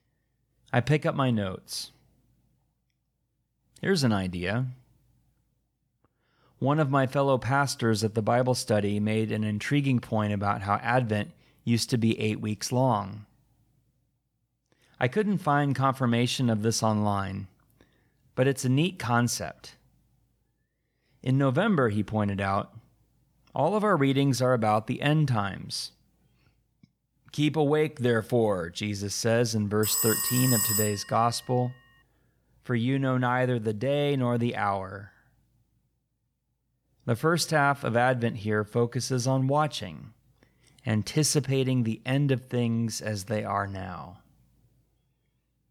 I pick up my notes. Here's an idea. One of my fellow pastors at the Bible study made an intriguing point about how Advent used to be eight weeks long. I couldn't find confirmation of this online, but it's a neat concept. In November, he pointed out, all of our readings are about the end times. Keep awake, therefore, Jesus says in verse 13 of today's Gospel. For you know neither the day nor the hour. The first half of Advent here focuses on watching, anticipating the end of things as they are now.